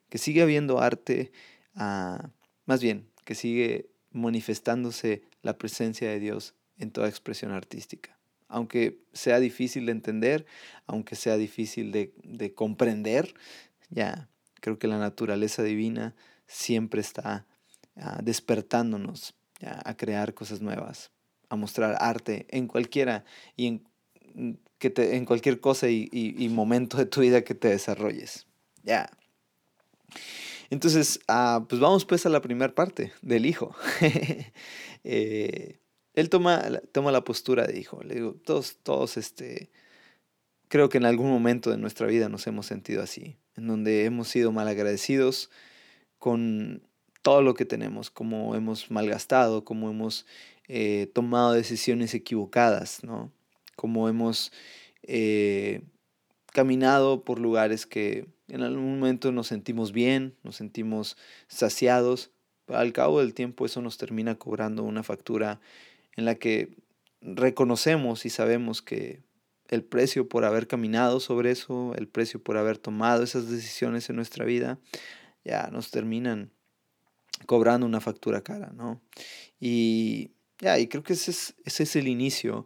que sigue habiendo arte, uh, más bien, que sigue manifestándose la presencia de Dios en toda expresión artística aunque sea difícil de entender aunque sea difícil de, de comprender ya yeah, creo que la naturaleza divina siempre está uh, despertándonos yeah, a crear cosas nuevas a mostrar arte en cualquiera y en, que te, en cualquier cosa y, y, y momento de tu vida que te desarrolles ya yeah. entonces uh, pues vamos pues a la primera parte del hijo eh... Él toma, toma la postura dijo Le digo, todos, todos este. Creo que en algún momento de nuestra vida nos hemos sentido así, en donde hemos sido malagradecidos con todo lo que tenemos, como hemos malgastado, como hemos eh, tomado decisiones equivocadas, ¿no? Como hemos eh, caminado por lugares que en algún momento nos sentimos bien, nos sentimos saciados. Pero al cabo del tiempo eso nos termina cobrando una factura en la que reconocemos y sabemos que el precio por haber caminado sobre eso, el precio por haber tomado esas decisiones en nuestra vida, ya nos terminan cobrando una factura cara, ¿no? Y ya, y creo que ese es, ese es el inicio,